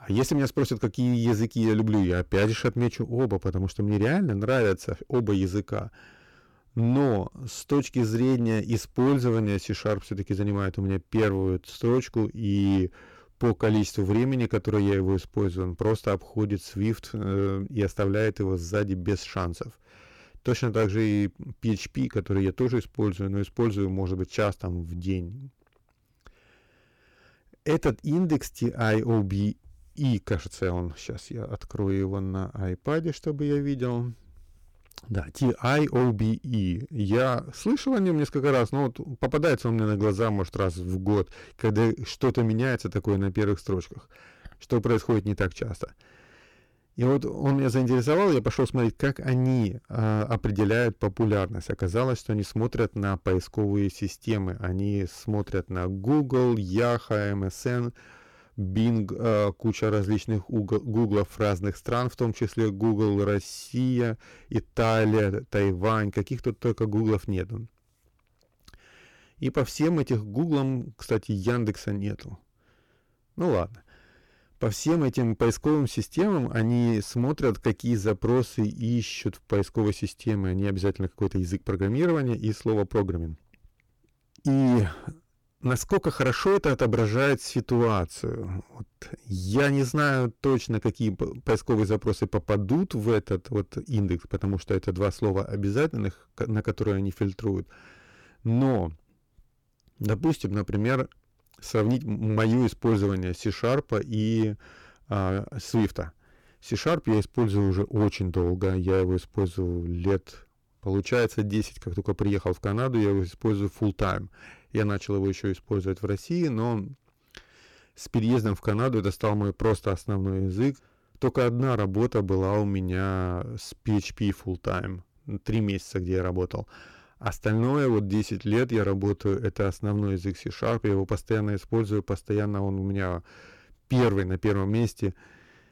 А если меня спросят, какие языки я люблю, я опять же отмечу оба, потому что мне реально нравятся оба языка. Но с точки зрения использования C-Sharp все-таки занимает у меня первую строчку, и по количеству времени, которое я его использую, он просто обходит Swift э, и оставляет его сзади без шансов. Точно так же и PHP, который я тоже использую, но использую, может быть, час там в день. Этот индекс TIOBE, кажется, он сейчас я открою его на iPad, чтобы я видел. Да, T-I-O-B-E, я слышал о нем несколько раз, но вот попадается он мне на глаза, может, раз в год, когда что-то меняется такое на первых строчках, что происходит не так часто. И вот он меня заинтересовал, я пошел смотреть, как они ä, определяют популярность. Оказалось, что они смотрят на поисковые системы, они смотрят на Google, Yahoo, MSN. Bing, куча различных углов, гуглов разных стран, в том числе Google Россия, Италия, Тайвань, каких-то только гуглов нету. И по всем этих гуглам, кстати, Яндекса нету. Ну ладно. По всем этим поисковым системам они смотрят, какие запросы ищут в поисковой системе. Они а обязательно какой-то язык программирования и слово программинг. И Насколько хорошо это отображает ситуацию? Вот. Я не знаю точно, какие поисковые запросы попадут в этот вот индекс, потому что это два слова обязательных, на которые они фильтруют. Но, допустим, например, сравнить мое использование C-Sharp и э, Swift. C-Sharp я использую уже очень долго, я его использую лет. Получается 10, как только приехал в Канаду, я его использую full time. Я начал его еще использовать в России, но с переездом в Канаду это стал мой просто основной язык. Только одна работа была у меня с PHP full time. Три месяца, где я работал. Остальное, вот 10 лет я работаю, это основной язык C-Sharp. Я его постоянно использую, постоянно он у меня первый, на первом месте.